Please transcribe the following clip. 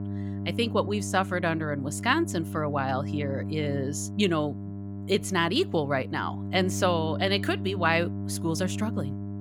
I think what we've suffered under in Wisconsin for a while here is, you know, it's not equal right now, and so, and it could be why schools are struggling,